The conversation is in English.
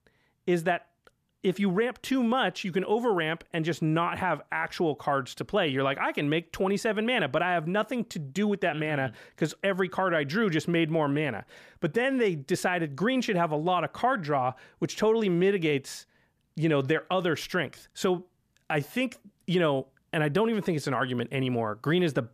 is that. If you ramp too much, you can over ramp and just not have actual cards to play. You're like, I can make 27 mana, but I have nothing to do with that mana because every card I drew just made more mana. But then they decided green should have a lot of card draw, which totally mitigates, you know, their other strength. So I think, you know, and I don't even think it's an argument anymore. Green is the